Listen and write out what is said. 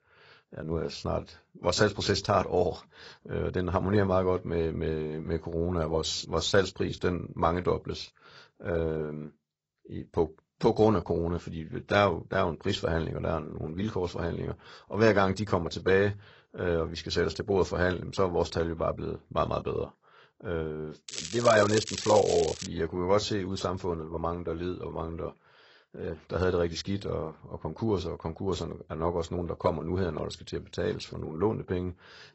Ja, nu er det snart. Vores salgsproces tager et år. Øh, den harmonerer meget godt med, med, med corona, vores, vores salgspris, den mange dobles. Øh, i på på grund af corona, fordi der er, jo, der er jo en prisforhandling, og der er nogle vilkårsforhandlinger, og hver gang de kommer tilbage, øh, og vi skal sætte os til bordet forhandling, så er vores tal jo bare blevet meget, meget bedre. Øh, det var jeg jo næsten flår over, fordi jeg kunne jo godt se ud samfundet, hvor mange der led, og hvor mange der, øh, der havde det rigtig skidt, og, og konkurser, og konkurserne er nok også nogen, der kommer nu her, når der skal til at betales for nogle låne penge.